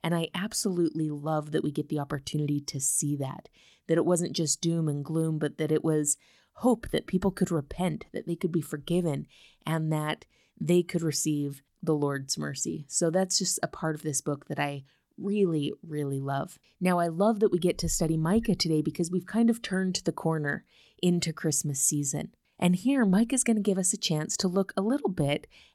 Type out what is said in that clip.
And I absolutely love that we get the opportunity to see that, that it wasn't just doom and gloom, but that it was hope that people could repent, that they could be forgiven, and that they could receive the Lord's mercy. So that's just a part of this book that I really, really love. Now, I love that we get to study Micah today because we've kind of turned the corner into Christmas season. And here Micah is going to give us a chance to look a little bit